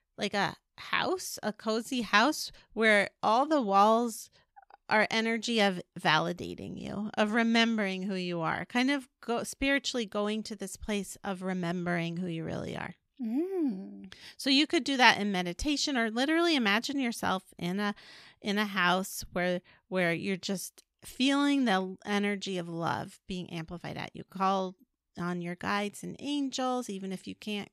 like a house, a cozy house where all the walls our energy of validating you of remembering who you are kind of go, spiritually going to this place of remembering who you really are mm. so you could do that in meditation or literally imagine yourself in a in a house where where you're just feeling the energy of love being amplified at you call on your guides and angels even if you can't